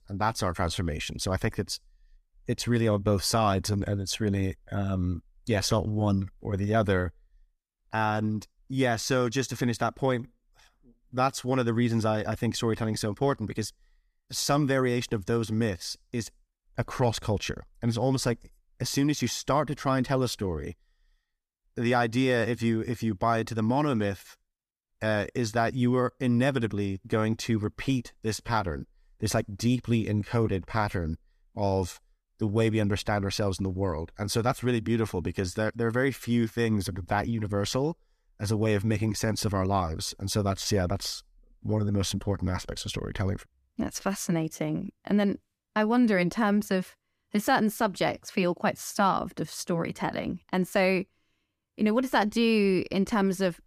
and that's our transformation. So I think it's it's really on both sides, and, and it's really um, yes, yeah, so not one or the other. And yeah, so just to finish that point. That's one of the reasons I, I think storytelling is so important because some variation of those myths is across culture. And it's almost like as soon as you start to try and tell a story, the idea, if you, if you buy into the monomyth, uh, is that you are inevitably going to repeat this pattern, this like deeply encoded pattern of the way we understand ourselves in the world. And so that's really beautiful because there, there are very few things that are that universal as a way of making sense of our lives and so that's yeah that's one of the most important aspects of storytelling that's fascinating and then i wonder in terms of certain subjects feel quite starved of storytelling and so you know what does that do in terms of